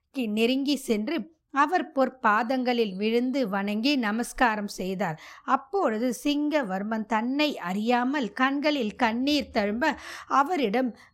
நெருங்கி சென்று அவர் பொற் பாதங்களில் விழுந்து வணங்கி நமஸ்காரம் செய்தார் அப்பொழுது சிங்கவர்மன் தன்னை அறியாமல் கண்களில் கண்ணீர் தழும்ப அவரிடம்